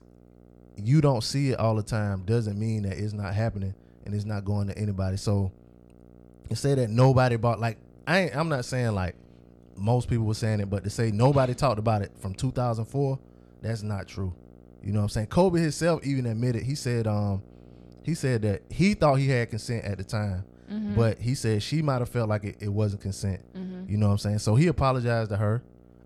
you don't see it all the time doesn't mean that it's not happening and it's not going to anybody so and say that nobody bought like i ain't i'm not saying like most people were saying it but to say nobody talked about it from 2004 that's not true you know what i'm saying kobe himself even admitted he said um he said that he thought he had consent at the time mm-hmm. but he said she might have felt like it, it wasn't consent mm-hmm. you know what i'm saying so he apologized to her